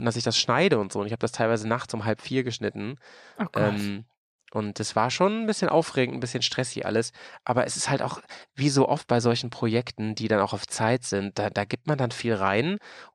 dass ich das schneide und so. Und ich habe das teilweise nachts um halb vier geschnitten. Ach ähm, und es war schon ein bisschen aufregend, ein bisschen stressig alles. Aber es ist halt auch, wie so oft bei solchen Projekten, die dann auch auf Zeit sind, da, da gibt man dann viel rein